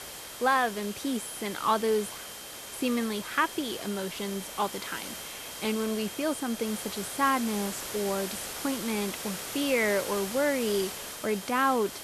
love and peace and all those seemingly happy emotions all the time. And when we feel something such as sadness or disappointment or fear or worry or doubt,